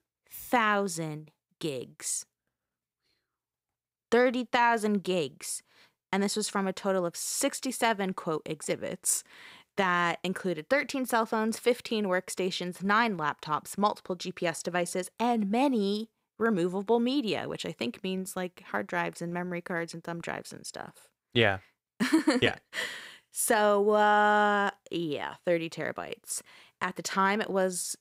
gigs. 30,000 gigs. And this was from a total of 67 quote exhibits that included 13 cell phones, 15 workstations, nine laptops, multiple GPS devices, and many removable media, which I think means like hard drives and memory cards and thumb drives and stuff. Yeah. Yeah. so, uh, yeah, 30 terabytes. At the time, it was